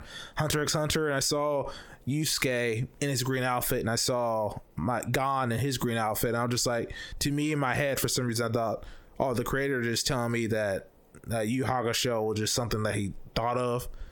Hunter x Hunter, and I saw Yusuke in his green outfit, and I saw my Gon in his green outfit. And I'm just like, to me in my head, for some reason I thought, oh, the creator just telling me that uh, Yu Haga Show was just something that he thought of,